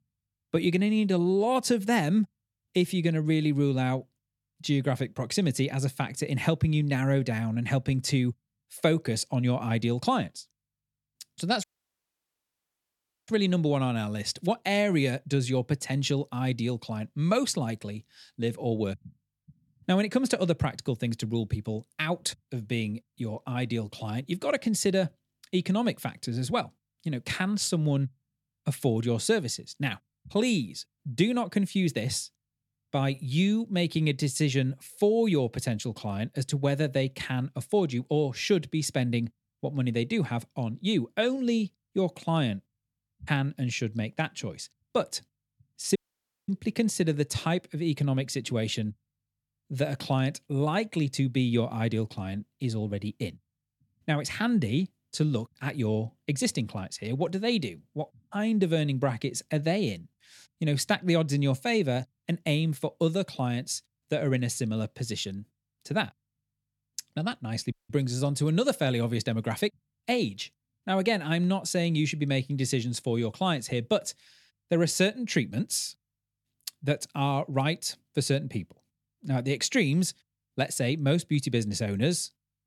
But you're going to need a lot of them if you're going to really rule out geographic proximity as a factor in helping you narrow down and helping to focus on your ideal clients. So that's really number one on our list. What area does your potential ideal client most likely live or work? In? Now, when it comes to other practical things to rule people out of being your ideal client, you've got to consider economic factors as well. You know, can someone afford your services? Now, please do not confuse this by you making a decision for your potential client as to whether they can afford you or should be spending what money they do have on you. Only your client. Can and should make that choice. But simply consider the type of economic situation that a client likely to be your ideal client is already in. Now, it's handy to look at your existing clients here. What do they do? What kind of earning brackets are they in? You know, stack the odds in your favor and aim for other clients that are in a similar position to that. Now, that nicely brings us on to another fairly obvious demographic age now again i'm not saying you should be making decisions for your clients here but there are certain treatments that are right for certain people now at the extremes let's say most beauty business owners